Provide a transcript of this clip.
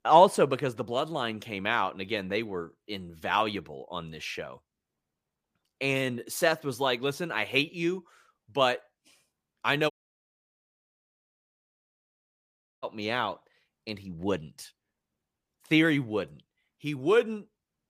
also because the bloodline came out and again they were invaluable on this show and seth was like listen i hate you but i know help me out and he wouldn't theory wouldn't he wouldn't